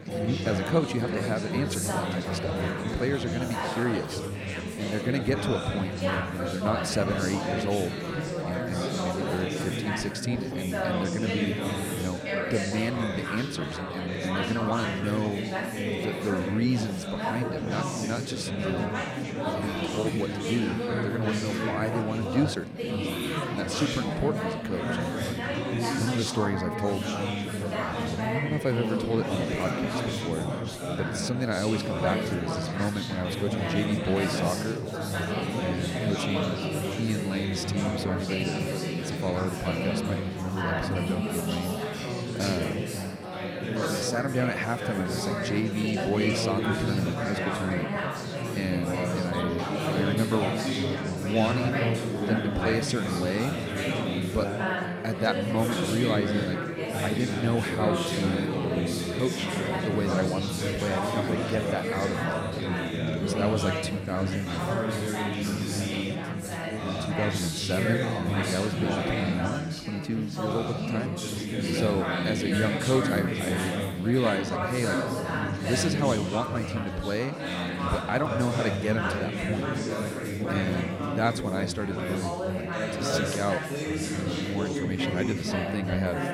and you as a coach you have to have an answer for that type of stuff and, and players are going to be curious and they're going to get to a point where you know they're not seven or eight years old and, and maybe they're 15 16 and and they're going to be you know demanding the answers and and, and they're going to want to know the the reasons behind them not not just you know being told what to do like they're going to want to know why they want to do certain things and that's super important as a coach and one of the stories i've told i don't know if i've ever told it on the podcast before but it's something i always come back to is this moment when i was coaching jv boys soccer and coaching ian lane's team so anybody that's a follower of the podcast might remember the episode i've done with ian lane um, and i sat him down at halftime of this like jv boys soccer tournament high school tournament and and I i remember wanting them to play a certain way but at that moment realizing like I didn't know how to coach the way that I wanted them to play. I didn't know how to get that out of them. And so that was like 2000 and oof, maybe 2007. And I think I was maybe 21, 22 years old at the time. So as a young coach, I, I realized like, hey, like this is how I want my team to play, but I don't know how to get them to that point. And that's when I started to really like to seek out more information. I did the same thing. I